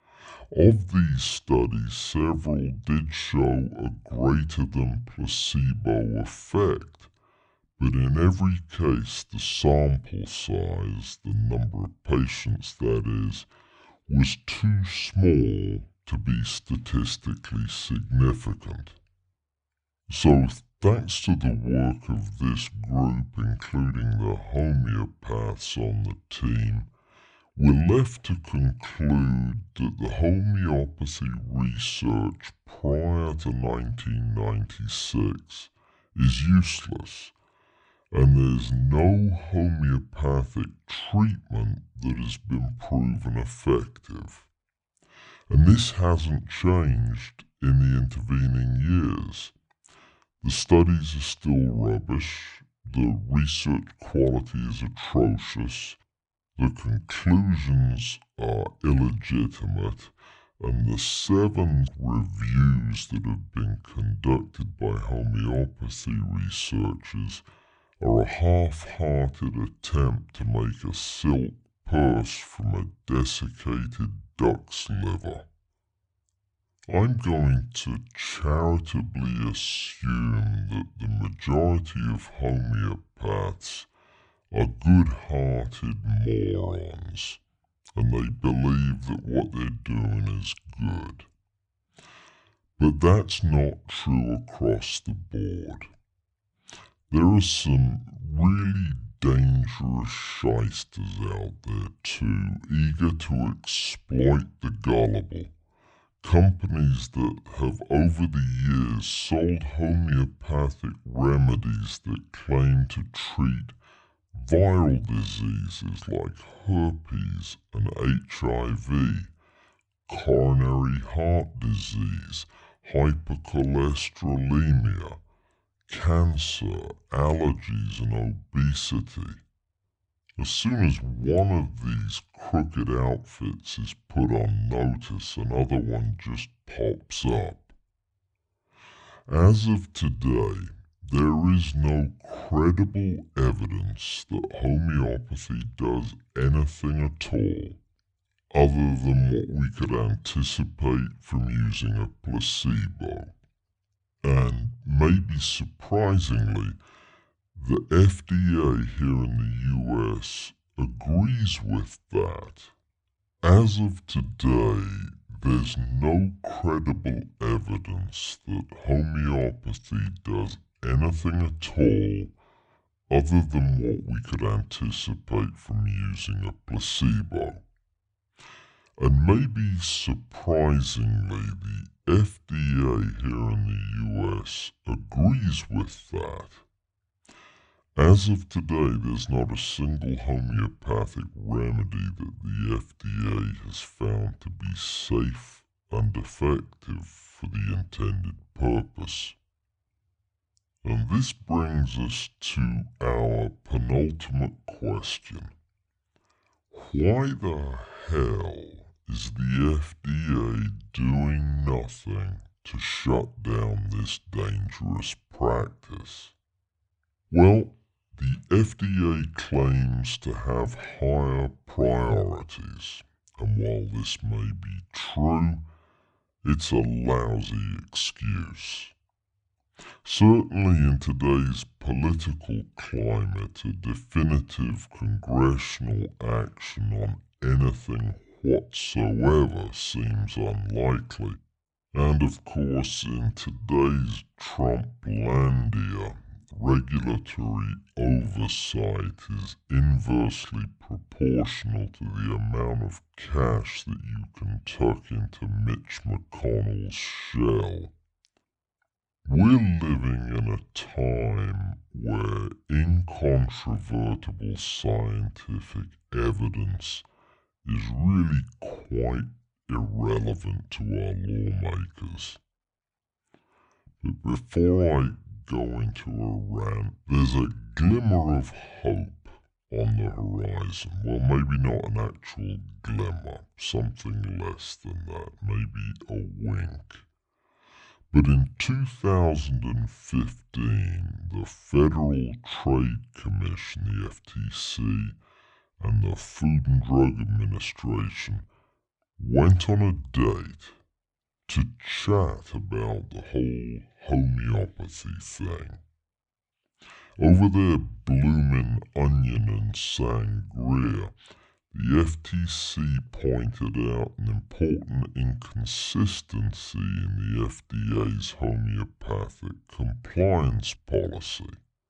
Of these studies, several did show a greater than placebo effect, but in every case, the sample size, the number of patients that is, was too small to be statistically significant. So, thanks to the work of this group, including the homeopaths on the team, we're left to conclude that the homeopathy research prior to 1996 is useless, and there's no homeopathic treatment that has been proven effective. And this hasn't changed in the intervening years. The studies are still rubbish, the research quality is atrocious, the conclusions are illegitimate, and the seven reviews that have been conducted by homeopathy researchers. Are a half hearted attempt to make a silk purse from a desiccated duck's liver. I'm going to charitably assume that the majority of homeopaths are good hearted morons and they believe that what they're doing is good. But that's not true across the board. There are some really dangerous shysters out there too, eager to exploit the gullible. Companies that have over the years sold homeopathic remedies that claim to treat viral diseases like herpes and HIV, coronary heart disease, hypercholesterolemia, cancer, allergies, and obesity. As soon as one of these crooked outfits is put on notice, another one just pops up. As of today, there is no credible evidence that homeopathy does anything at all. Other than what we could anticipate from using a placebo. And maybe surprisingly, the FDA here in the US agrees with that. As of today, there's no credible evidence that homeopathy does anything at all other than what we could anticipate from using a placebo. And maybe surprisingly, the FDA here in the US agrees with that. As of today, there's not a single homeopathic remedy that the FDA has found to be safe and effective for the intended purpose. And this brings us to our penultimate question Why the hell is the FDA doing nothing to shut down this dangerous practice? Well, the FDA claims to have higher priorities, and while this may be true, it's a lousy excuse. Certainly, in today's political climate, a definitive congressional action on anything whatsoever seems unlikely. And of course, in today's Trump landia, regulatory oversight is inversely proportional to the amount of cash that you can tuck into Mitch McConnell's shell. We're living in a time where incontrovertible scientific evidence is really quite irrelevant to our lawmakers. But before I go into a rant, there's a glimmer of hope on the horizon. Well, maybe not an actual glimmer, something less than that, maybe a wink. But in 2015, the Federal Trade Commission, the FTC, and the Food and Drug Administration went on a date to chat about the whole homeopathy thing. Over there, blooming onion and sangria. The FTC pointed out an important inconsistency in the FDA's homeopathic compliance policy.